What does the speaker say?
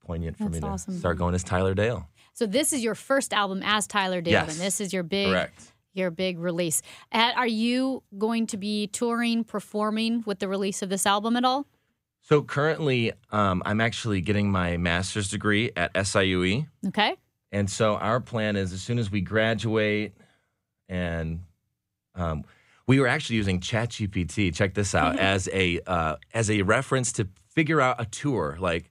poignant for That's me to awesome. start going as tyler dale so this is your first album as tyler dale yes. and this is your big Correct. your big release at, are you going to be touring performing with the release of this album at all so currently, um, I'm actually getting my master's degree at SIUE. Okay. And so our plan is as soon as we graduate, and um, we were actually using ChatGPT. Check this out as a uh, as a reference to figure out a tour. Like,